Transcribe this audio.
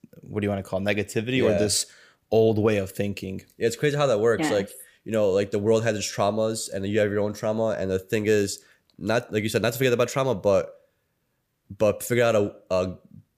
what do you want to call it, negativity yeah. or this old way of thinking it's crazy how that works yes. like you know like the world has its traumas and you have your own trauma and the thing is not like you said not to forget about trauma but but figure out a, a